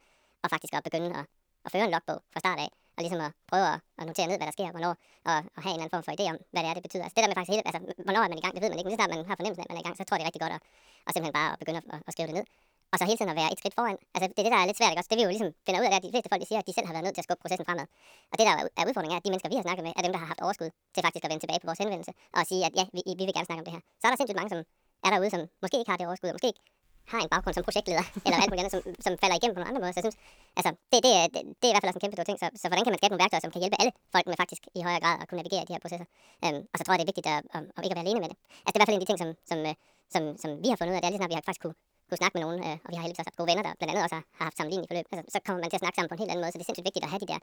at faktisk at begynde at, at, føre en logbog fra start af, og ligesom at prøve at, at, notere ned, hvad der sker, hvornår, og, og have en eller anden form for idé om, hvad det er, det betyder. Altså det der med faktisk hele, altså hvornår er man i gang, det ved man ikke, men lige snart man har fornemmelsen af, at man er i gang, så tror jeg det er rigtig godt at, at simpelthen bare at begynde at, at, at skrive det ned. Og så hele tiden at være et skridt foran, Altså, det er det, der er lidt svært, ikke også? Det vi jo ligesom finder ud af, det er, at de fleste folk, de siger, at de selv har været nødt til at skubbe processen fremad. Og det, der er udfordringen, er, at de mennesker, vi har snakket med, er dem, der har haft overskud til faktisk at vende tilbage på vores henvendelse og sige, at ja, vi, vi vil gerne snakke om det her. Så er der sindssygt mange, som er derude, som måske ikke har det overskud, og måske ikke har en baggrund som projektleder, eller alt muligt andet, som, som falder igennem på nogle andre måder. Så jeg synes, altså, det, det, det, det er i hvert fald også en kæmpe stor ting. Så, så hvordan kan man skabe nogle værktøjer, som kan hjælpe alle folk med faktisk i højere grad at kunne navigere i de her processer? Um, og så tror jeg, det er vigtigt at, at, at, at ikke at være alene med det. Altså det er i hvert fald en af de ting, som, som, uh, som, som vi har fundet ud af, det er at lige så snart, at vi har faktisk kunne, kunne snakke med nogen, uh, og vi har heldigvis også haft gode venner, der blandt andet også har, har haft sammenlignende i forløb, altså, så kommer man til at snakke sammen på en helt anden måde, så det er sindssygt vigtigt at have de der